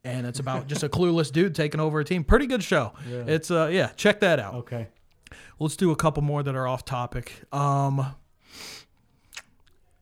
and it's about just a clueless dude taking over a team. Pretty good show. Yeah. It's uh yeah, check that out. Okay. Let's do a couple more that are off topic. Um